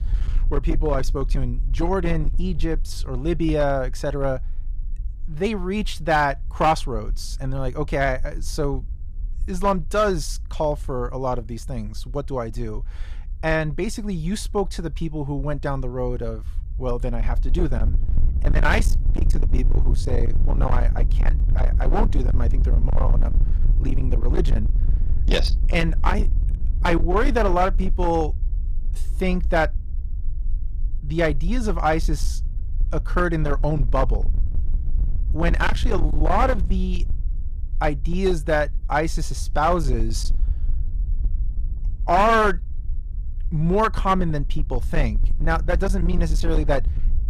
where people I spoke to in Jordan, Egypt, or Libya, etc., they reached that crossroads and they're like, Okay, I, so Islam does call for a lot of these things. What do I do? And basically, you spoke to the people who went down the road of, Well, then I have to do them. And then I speak to the people who say, Well, no, I, I can't, I, I won't do them. I think they're immoral and I'm leaving the religion. Yes. And I, I worry that a lot of people think that the ideas of ISIS occurred in their own bubble, when actually a lot of the ideas that ISIS espouses are more common than people think. Now, that doesn't mean necessarily that